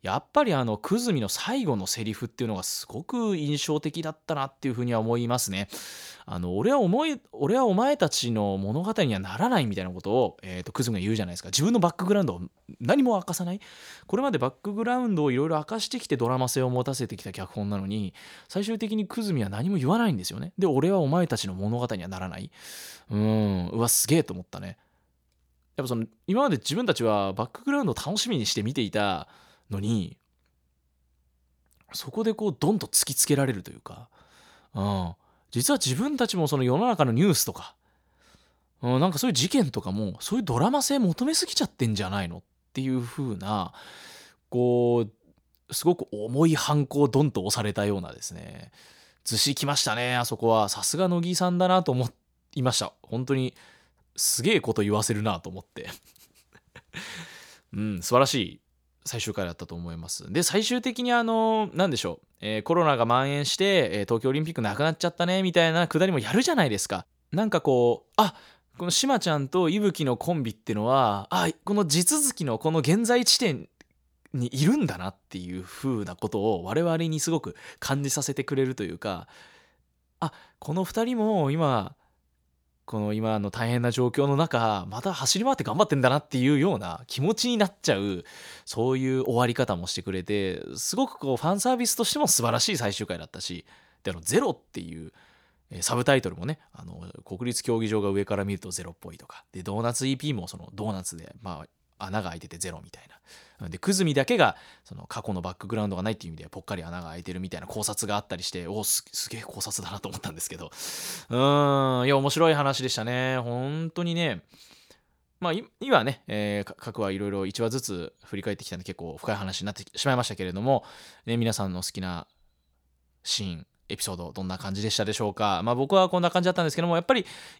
やっぱり久住の,の最後のセリフっていうのがすごく印象的だったなっていうふうには思いますね。あの俺,は思い俺はお前たちの物語にはならないみたいなことをクズミが言うじゃないですか自分のバックグラウンドを何も明かさないこれまでバックグラウンドをいろいろ明かしてきてドラマ性を持たせてきた脚本なのに最終的にクズミは何も言わないんですよねで俺はお前たちの物語にはならないう,んうわすげえと思ったねやっぱその今まで自分たちはバックグラウンドを楽しみにして見ていたのにそこでこうドンと突きつけられるというかうん実は自分たちもその世の中のニュースとかなんかそういう事件とかもそういうドラマ性求めすぎちゃってんじゃないのっていうふうなこうすごく重いハンコをドンと押されたようなですねずしきましたねあそこはさすが野木さんだなと思いました本当にすげえこと言わせるなと思って うん素晴らしい最終回だったと思いますで最終的にあの何でしょう、えー、コロナが蔓延して、えー、東京オリンピックなくなっちゃったねみたいな下りもやるじゃないですかなんかこうあこの志麻ちゃんといぶきのコンビっていうのはあこの地続きのこの現在地点にいるんだなっていう風なことを我々にすごく感じさせてくれるというか。あこの2人も今この今の大変な状況の中また走り回って頑張ってんだなっていうような気持ちになっちゃうそういう終わり方もしてくれてすごくこうファンサービスとしても素晴らしい最終回だったし「ゼロっていうサブタイトルもねあの国立競技場が上から見ると「ゼロっぽいとかでドーナツ EP もそのドーナツでまあ穴が開いてて「ゼロみたいな。でくずみだけがその過去のバックグラウンドがないっていう意味ではぽっかり穴が開いてるみたいな考察があったりしておーす,すげえ考察だなと思ったんですけどうーんいや面白い話でしたね本当にね、まあ、今ね過去、えー、はいろいろ1話ずつ振り返ってきたんで結構深い話になってしまいましたけれども、ね、皆さんの好きなシーンエピソードどんな感じでしたでしょうか、まあ、僕はこんな感じだったんですけどもやっぱり